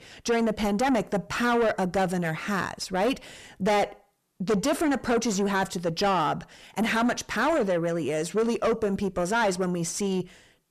during the pandemic the power a governor has, right? That the different approaches you have to the job and how much power there really is really open people's eyes when we see